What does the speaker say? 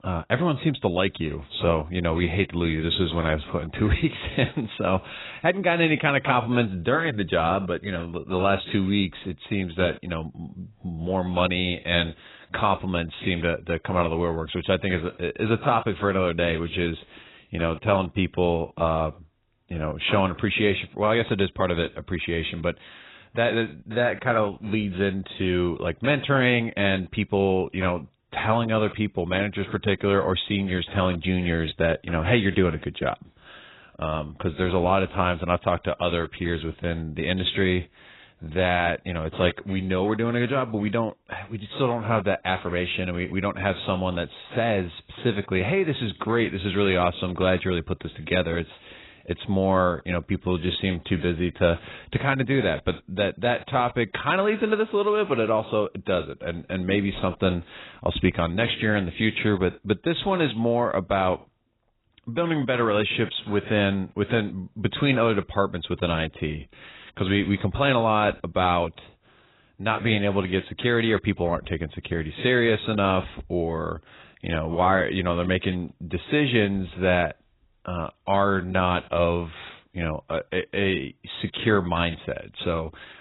uh, everyone seems to like you so you know we hate to lose you this was when I was putting two weeks in so hadn't gotten any kind of compliments during the job but you know the, the last two weeks it seems that you know m- more money and compliments seem to, to come out of the wheel works which I think is a, is a topic for another day which is you know telling people uh you know showing appreciation for, well I guess it is part of it appreciation but that, that kind of leads into like mentoring and people you know telling other people managers particular or seniors telling juniors that you know hey you're doing a good job Because there's a lot of times, and I've talked to other peers within the industry, that you know, it's like we know we're doing a good job, but we don't, we still don't have that affirmation, and we we don't have someone that says specifically, "Hey, this is great, this is really awesome, glad you really put this together." It's it's more, you know, people just seem too busy to to kind of do that. But that that topic kind of leads into this a little bit, but it also it doesn't, and and maybe something I'll speak on next year in the future, but but this one is more about. Building better relationships within within between other departments within IT, because we we complain a lot about not being able to get security, or people aren't taking security serious enough, or you know why you know they're making decisions that uh, are not of you know a a secure mindset. So